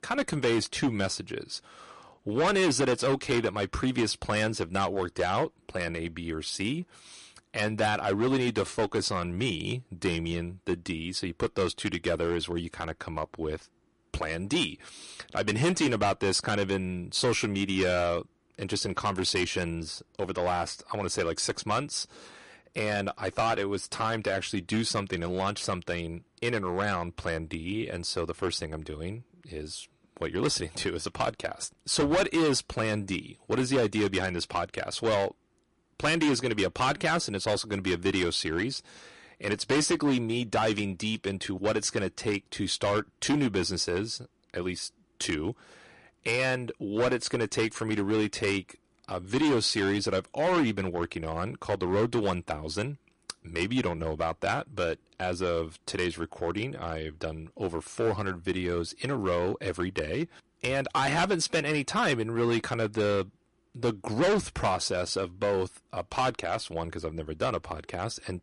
kind of conveys two messages. One is that it's okay that my previous plans have not worked out Plan A, B, or C and that i really need to focus on me damien the d so you put those two together is where you kind of come up with plan d i've been hinting about this kind of in social media and just in conversations over the last i want to say like six months and i thought it was time to actually do something and launch something in and around plan d and so the first thing i'm doing is what you're listening to is a podcast so what is plan d what is the idea behind this podcast well Plan D is going to be a podcast and it's also going to be a video series. And it's basically me diving deep into what it's going to take to start two new businesses, at least two, and what it's going to take for me to really take a video series that I've already been working on called The Road to 1000. Maybe you don't know about that, but as of today's recording, I've done over 400 videos in a row every day. And I haven't spent any time in really kind of the the growth process of both a podcast, one, because I've never done a podcast, and